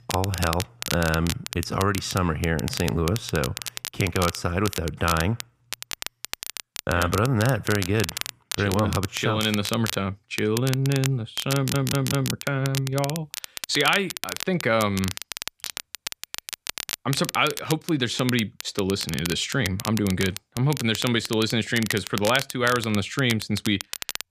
all hell. Um, it's already summer here in St. Louis, so can't go outside without dying. Uh, yeah. But other than that, very good, very chilling, well. How about yourself? chilling in the summertime? Chilling in the summertime, y'all. See, I, I think, um, I'm so. I, hopefully, there's somebody still listening to this stream. I'm doing good. I'm hoping there's somebody still listening to the stream because for the last two hours on the stream, since we.